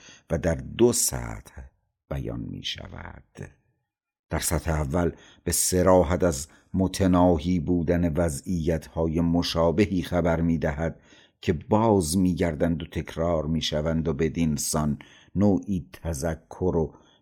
و در دو ساعت بیان می شود در سطح اول به سراحت از متناهی بودن وضعیت های مشابهی خبر می دهد که باز می گردند و تکرار می شوند و به دینسان نوعی تذکر و